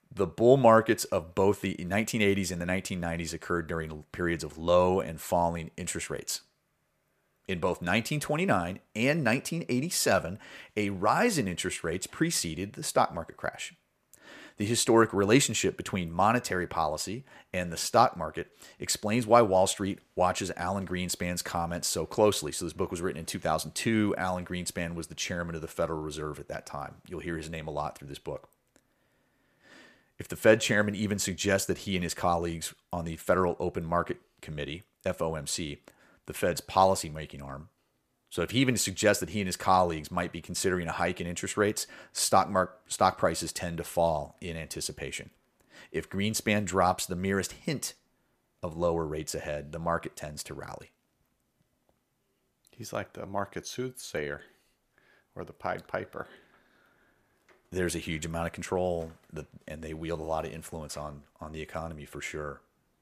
the bull markets of both the 1980s and the 1990s occurred during periods of low and falling interest rates. In both 1929 and 1987, a rise in interest rates preceded the stock market crash. The historic relationship between monetary policy and the stock market explains why Wall Street watches Alan Greenspan's comments so closely. So, this book was written in 2002. Alan Greenspan was the chairman of the Federal Reserve at that time. You'll hear his name a lot through this book. If the Fed chairman even suggests that he and his colleagues on the Federal Open Market Committee, F O M C the Fed's policy making arm, so if he even suggests that he and his colleagues might be considering a hike in interest rates, stock market stock prices tend to fall in anticipation. If Greenspan drops the merest hint of lower rates ahead, the market tends to rally. He's like the market soothsayer or the pied piper. There's a huge amount of control, and they wield a lot of influence on on the economy for sure.